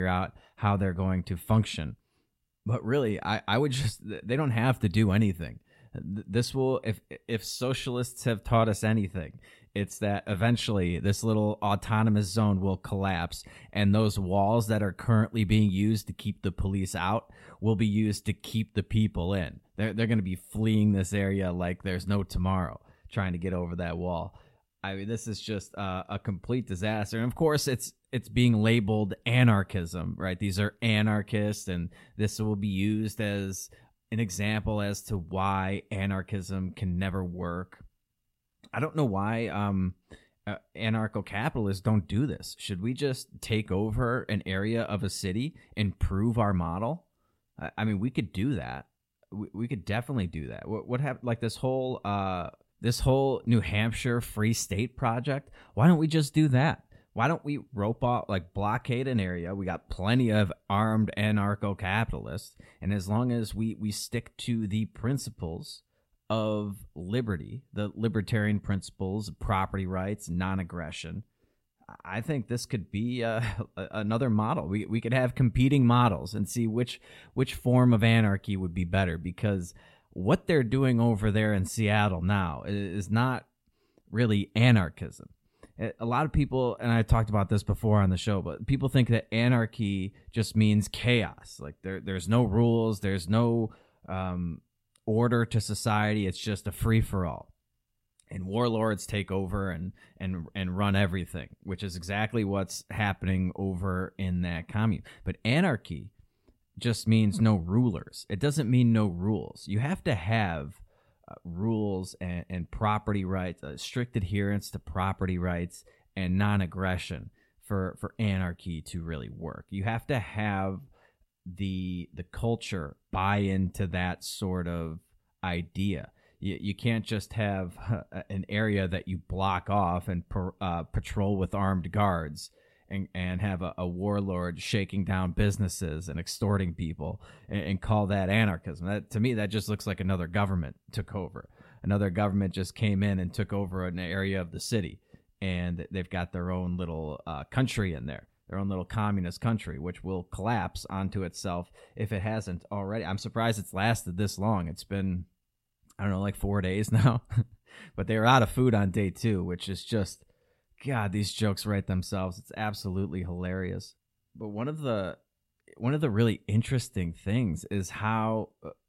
out how they're going to function but really i, I would just they don't have to do anything this will if, if socialists have taught us anything it's that eventually this little autonomous zone will collapse and those walls that are currently being used to keep the police out will be used to keep the people in they're, they're going to be fleeing this area like there's no tomorrow trying to get over that wall I mean, this is just a, a complete disaster, and of course, it's it's being labeled anarchism, right? These are anarchists, and this will be used as an example as to why anarchism can never work. I don't know why um, anarcho capitalists don't do this. Should we just take over an area of a city and prove our model? I, I mean, we could do that. We, we could definitely do that. What what happened? Like this whole uh this whole new hampshire free state project why don't we just do that why don't we rope off like blockade an area we got plenty of armed anarcho capitalists and as long as we, we stick to the principles of liberty the libertarian principles property rights non-aggression i think this could be uh, another model we, we could have competing models and see which which form of anarchy would be better because what they're doing over there in Seattle now is not really anarchism. A lot of people, and I talked about this before on the show, but people think that anarchy just means chaos. Like there, there's no rules, there's no um, order to society. It's just a free for all. And warlords take over and, and, and run everything, which is exactly what's happening over in that commune. But anarchy, just means no rulers. It doesn't mean no rules. You have to have uh, rules and, and property rights, uh, strict adherence to property rights and non-aggression for for anarchy to really work. You have to have the the culture buy into that sort of idea. You you can't just have uh, an area that you block off and per, uh, patrol with armed guards. And have a warlord shaking down businesses and extorting people and call that anarchism. That, to me, that just looks like another government took over. Another government just came in and took over an area of the city. And they've got their own little uh, country in there, their own little communist country, which will collapse onto itself if it hasn't already. I'm surprised it's lasted this long. It's been, I don't know, like four days now. but they were out of food on day two, which is just god these jokes write themselves it's absolutely hilarious but one of the one of the really interesting things is how